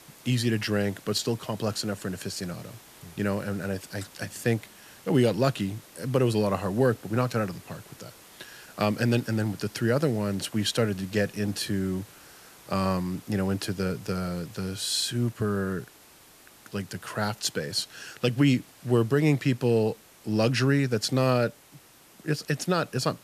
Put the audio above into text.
easy to drink, but still complex enough for an aficionado, you know, and, and I, I, I think we got lucky, but it was a lot of hard work. But we knocked it out of the park with that, um, and then and then with the three other ones, we started to get into, um, you know, into the the the super, like the craft space. Like we we're bringing people luxury that's not it's, it's not it's not